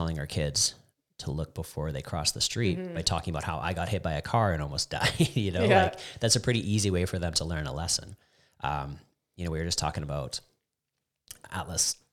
our kids to look before they cross the street mm-hmm. by talking about how i got hit by a car and almost died you know yeah. like that's a pretty easy way for them to learn a lesson um, you know we were just talking about atlas